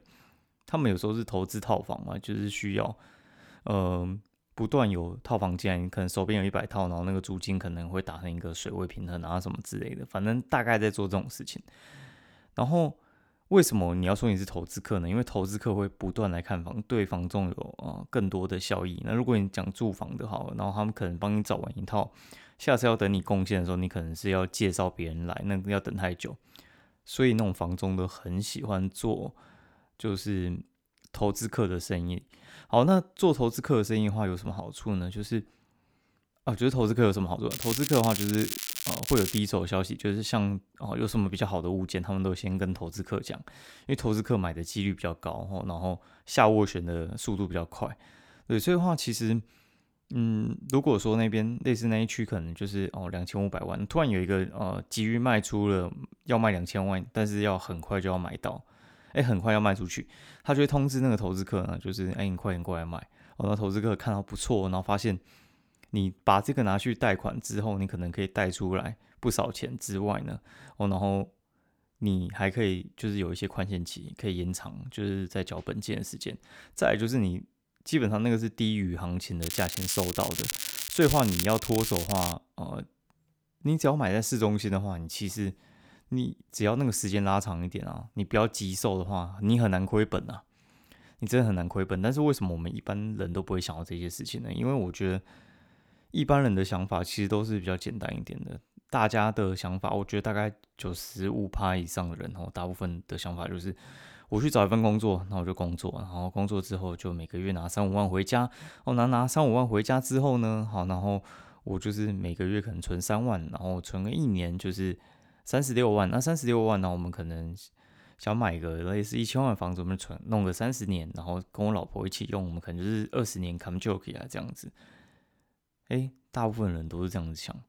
他们有时候是投资套房嘛，就是需要呃不断有套房进可能手边有一百套，然后那个租金可能会达成一个水位平衡啊什么之类的，反正大概在做这种事情，然后。为什么你要说你是投资客呢？因为投资客会不断来看房，对房中有啊、呃、更多的效益。那如果你讲住房的话然后他们可能帮你找完一套，下次要等你贡献的时候，你可能是要介绍别人来，那个、要等太久。所以那种房中都很喜欢做就是投资客的生意。好，那做投资客的生意的话，有什么好处呢？就是啊，觉、就、得、是、投资客有什么好处？投资客的话就是。呃，会有第一手的消息，就是像哦，有什么比较好的物件，他们都先跟投资客讲，因为投资客买的几率比较高、哦，然后下斡旋的速度比较快。对，所以的话，其实，嗯，如果说那边类似那一区，可能就是哦，两千五百万，突然有一个呃急于卖出了，要卖两千万，但是要很快就要买到，哎、欸，很快要卖出去，他就會通知那个投资客呢，就是哎，你快点过来买。哦、然后投资客看到不错，然后发现。你把这个拿去贷款之后，你可能可以贷出来不少钱之外呢，哦，然后你还可以就是有一些宽限期，可以延长，就是在缴本金的时间。再来就是你基本上那个是低于行情的价钱收到的，所以话你要脱手的话，呃，你只要买在市中心的话，你其实你只要那个时间拉长一点啊，你不要急售的话，你很难亏本啊，你真的很难亏本。但是为什么我们一般人都不会想到这些事情呢？因为我觉得。一般人的想法其实都是比较简单一点的。大家的想法，我觉得大概九十五趴以上的人哦，大部分的想法就是，我去找一份工作，那我就工作，然后工作之后就每个月拿三五万回家。哦，拿拿三五万回家之后呢，好，然后我就是每个月可能存三万，然后存个一年就是三十六万。那三十六万呢，我们可能想买个类似一千万的房子，我们存弄个三十年，然后跟我老婆一起用，我们可能就是二十年 come j o k e 啊这样子。诶，大部分人都是这样子想